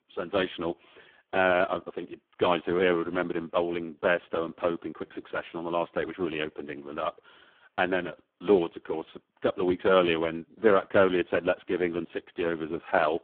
sensational. Uh, I, I think you guys who are here would remember him bowling besto and Pope in quick succession on the last day, which really opened England up. And then at Lords, of course, a couple of weeks earlier, when Virat Kohli had said, "Let's give England 60 overs of hell,"